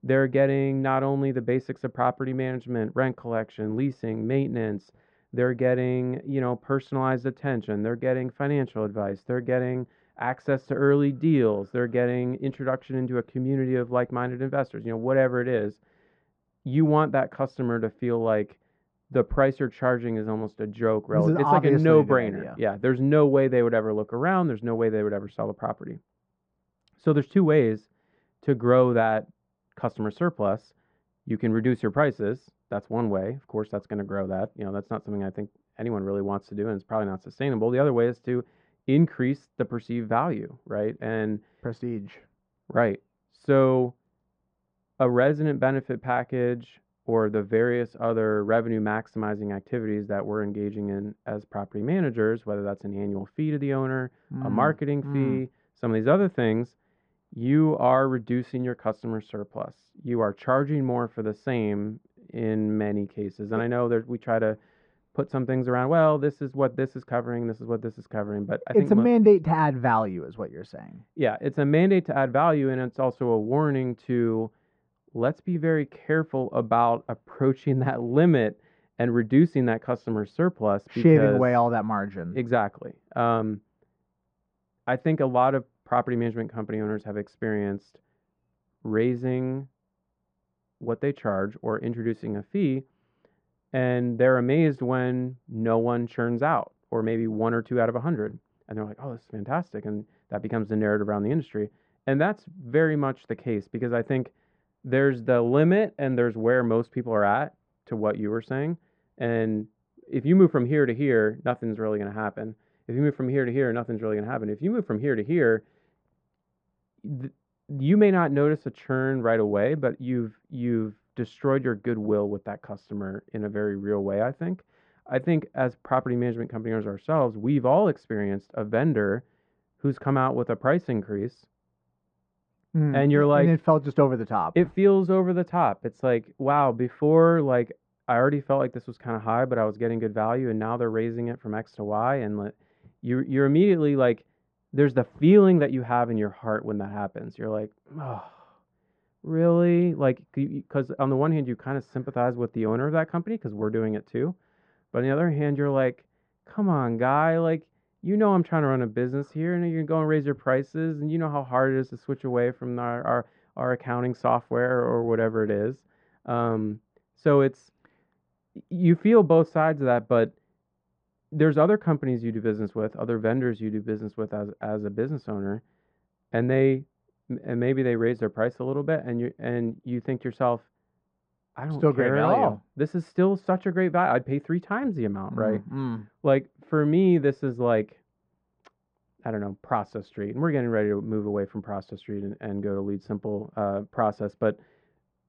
they're getting not only the basics of property management, rent collection, leasing, maintenance, they're getting, you know, personalized attention. They're getting financial advice. They're getting access to early deals. They're getting introduction into a community of like-minded investors. You know, whatever it is. You want that customer to feel like the price you're charging is almost a joke. This it's like a no-brainer. Yeah. There's no way they would ever look around. There's no way they would ever sell a property. So there's two ways to grow that customer surplus. You can reduce your prices, that's one way. Of course, that's going to grow that, you know, that's not something I think anyone really wants to do and it's probably not sustainable. The other way is to increase the perceived value, right? And prestige, right. So a resident benefit package or the various other revenue maximizing activities that we're engaging in as property managers, whether that's an annual fee to the owner, mm. a marketing mm. fee, some of these other things you are reducing your customer surplus. You are charging more for the same in many cases. And I know that we try to put some things around, well, this is what this is covering. This is what this is covering. But I think- It's a look, mandate to add value is what you're saying. Yeah, it's a mandate to add value. And it's also a warning to, let's be very careful about approaching that limit and reducing that customer surplus because- Shaving away all that margin. Exactly. Um, I think a lot of, property management company owners have experienced raising what they charge or introducing a fee and they're amazed when no one churns out or maybe one or two out of a hundred and they're like oh this is fantastic and that becomes the narrative around the industry and that's very much the case because i think there's the limit and there's where most people are at to what you were saying and if you move from here to here nothing's really going to happen if you move from here to here, nothing's really gonna happen. If you move from here to here, th- you may not notice a churn right away, but you've you've destroyed your goodwill with that customer in a very real way. I think, I think as property management companies ourselves, we've all experienced a vendor who's come out with a price increase, mm. and you're like, and it felt just over the top. It feels over the top. It's like, wow. Before, like, I already felt like this was kind of high, but I was getting good value, and now they're raising it from X to Y, and let- you're immediately like there's the feeling that you have in your heart when that happens. You're like, oh, really? Like, because on the one hand you kind of sympathize with the owner of that company because we're doing it too, but on the other hand you're like, come on, guy! Like, you know I'm trying to run a business here, and you're going to raise your prices, and you know how hard it is to switch away from our our, our accounting software or whatever it is. Um, so it's you feel both sides of that, but. There's other companies you do business with, other vendors you do business with as, as a business owner, and they and maybe they raise their price a little bit and you and you think to yourself, I don't still care great now. at all. This is still such a great value. I'd pay three times the amount, mm-hmm. right? Mm. Like for me, this is like I don't know, process street. And we're getting ready to move away from Process Street and, and go to lead simple uh, process. But